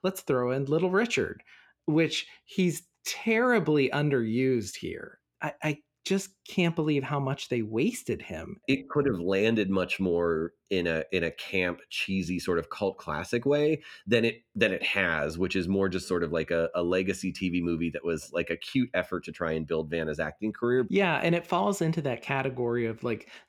let's throw in little richard which he's terribly underused here i, I just can't believe how much they wasted him it could have landed much more in a in a camp cheesy sort of cult classic way than it than it has which is more just sort of like a, a legacy tv movie that was like a cute effort to try and build vanna's acting career yeah and it falls into that category of like